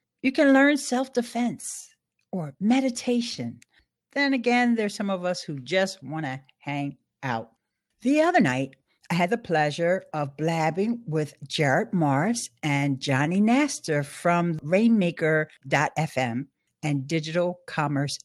You can learn self-defense or meditation. Then again, there's some of us who just want to hang out. The other night I had the pleasure of blabbing with Jared Morris and Johnny Naster from Rainmaker.fm and digital commerce